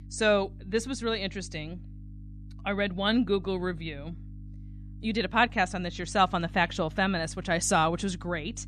so this was really interesting i read one google review you did a podcast on this yourself on the factual feminist which i saw which was great